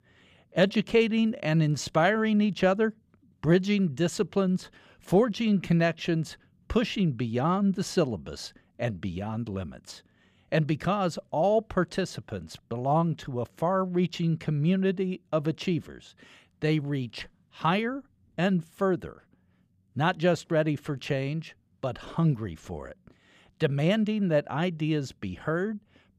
educating and inspiring each other bridging disciplines, forging connections, pushing beyond the syllabus and beyond limits. And because all participants belong to a far-reaching community of achievers, they reach higher and further, not just ready for change, but hungry for it, demanding that ideas be heard,